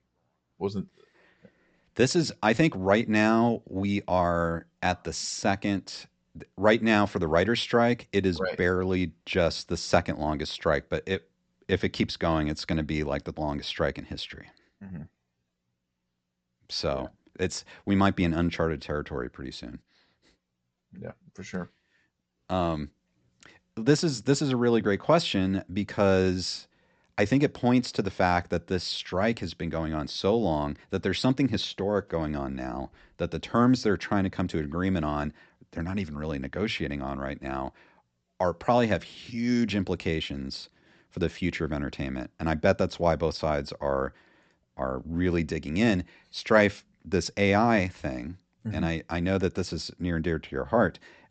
Wasn't this is i think right now we are at the second right now for the writers strike it is right. barely just the second longest strike but it, if it keeps going it's going to be like the longest strike in history mm-hmm. so yeah. it's we might be in uncharted territory pretty soon yeah for sure um, this is this is a really great question because I think it points to the fact that this strike has been going on so long that there's something historic going on now that the terms they're trying to come to an agreement on, they're not even really negotiating on right now, are probably have huge implications for the future of entertainment. And I bet that's why both sides are are really digging in. Strife, this AI thing, mm-hmm. and I, I know that this is near and dear to your heart.